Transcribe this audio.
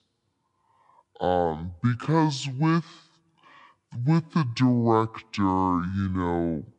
um, because with with the director, you know,